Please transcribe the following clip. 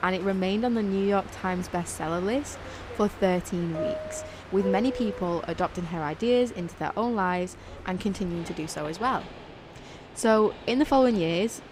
and it remained on the New York Times bestseller list for 13 weeks, with many people adopting her ideas into their own lives and continuing to do so as well. So, in the following years,